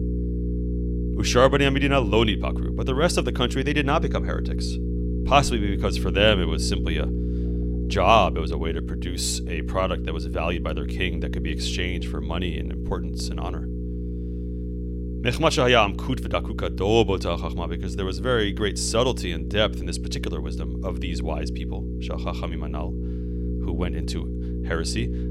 But the rest of the country, they did not become heretics. Possibly because for them it was simply a job. It was a way to produce a product that was valued by their king that could be exchanged for money and importance and honor. Because there was very great subtlety and depth in this particular wisdom of these wise people who went into heresy.